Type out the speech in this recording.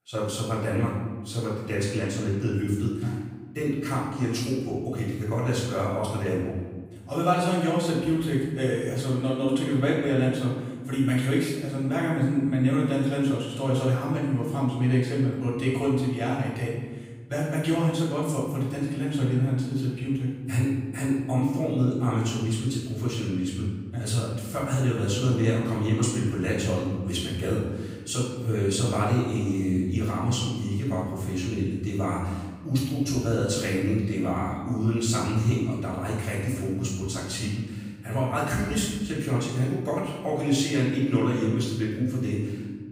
Så, så, var, Danmark, så var det danske land så ikke blevet løftet. Nej. Den kamp giver en tro på, okay, det kan godt lade sig gøre, også når det er alvor. Og hvad var det så, han gjorde, Sepp øh, altså når, når, du tænker tilbage på det her landshold? Fordi man kan jo ikke, altså, hver gang man, sådan, man nævner dansk landsholdshistorie, så er det ham, man hiver frem som et af eksemplerne på, at det er grunden til, at vi er her i dag. Hvad, hvad gjorde han så godt for, for det danske landshold i den her tid, sagde Piontek? Han, han omformede amatørisme til professionalisme. Ja. Altså, før havde det jo været sådan noget med at komme hjem og spille på landsholdet, hvis man gad. Så, øh, så var det i, i rammer, som ikke var professionelle. Det var ustruktureret træning, det var uden sammenhæng, og der var ikke rigtig fokus på taktikken. Han var meget kynisk, så Piontek. Han kunne godt organisere en 1-0 hjem, hvis der blev brug for det.